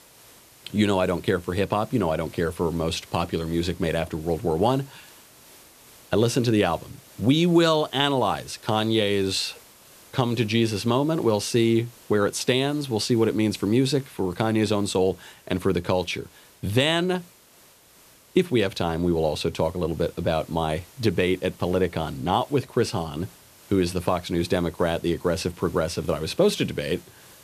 you know i don't care for hip-hop you know i don't care for most popular music made after world war i i listen to the album we will analyze kanye's come to jesus moment we'll see where it stands we'll see what it means for music for kanye's own soul and for the culture then if we have time we will also talk a little bit about my debate at politicon not with chris hahn who is the fox news democrat the aggressive progressive that i was supposed to debate